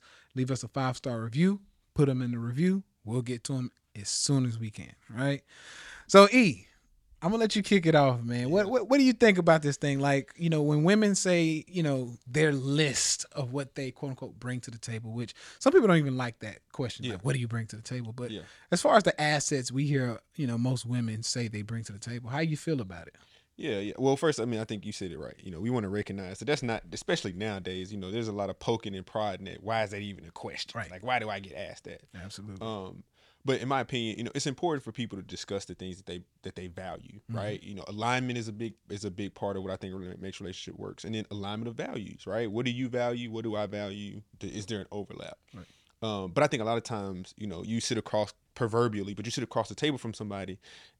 leave us a five star review, put them in the review, we'll get to them as soon as we can, right? So, E. I'm gonna let you kick it off, man. Yeah. What, what what do you think about this thing? Like, you know, when women say, you know, their list of what they "quote unquote" bring to the table, which some people don't even like that question. Yeah. Like, What do you bring to the table? But yeah. as far as the assets, we hear, you know, most women say they bring to the table. How do you feel about it? Yeah. Yeah. Well, first, I mean, I think you said it right. You know, we want to recognize that. That's not especially nowadays. You know, there's a lot of poking and prodding. At why is that even a question? Right. Like, why do I get asked that? Absolutely. Um but in my opinion, you know, it's important for people to discuss the things that they, that they value, mm-hmm. right? You know, alignment is a big, is a big part of what I think makes relationship works. And then alignment of values, right? What do you value? What do I value? Is there an overlap? Right. Um, but I think a lot of times, you know, you sit across proverbially, but you sit across the table from somebody,